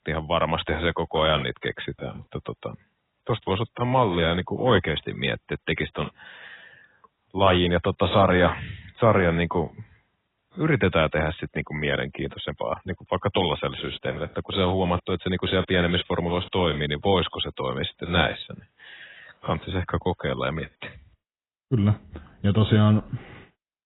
ihan varmasti se koko ajan niitä keksitään, mutta tuosta tota, voisi ottaa mallia ja niin oikeasti miettiä tekiston lajin ja tota sarjan sarja niin yritetään tehdä sitten niin mielenkiintoisempaa, niin kuin vaikka tuollaiselle systeemille, että kun se on huomattu, että se niin kuin siellä pienemmissä formuloissa toimii, niin voisiko se toimia sitten näissä, niin kannattaisi ehkä kokeilla ja miettiä. Kyllä, ja tosiaan